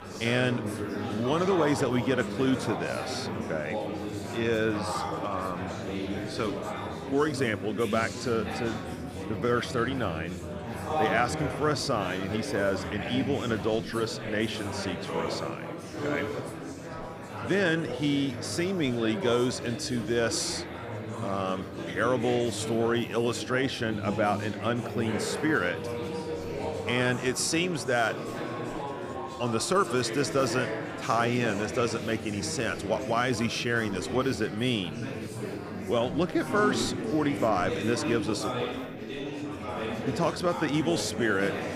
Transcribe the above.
and one of the ways that we get a clue to this, okay, is um, so. For example, go back to, to to verse thirty-nine. They ask him for a sign, and he says, "An evil and adulterous nation seeks for a sign." Okay. Then he seemingly goes into this um parable story illustration about an unclean spirit and it seems that on the surface this doesn't tie in this doesn't make any sense why, why is he sharing this what does it mean well look at verse 45 and this gives us a clue he talks about the evil spirit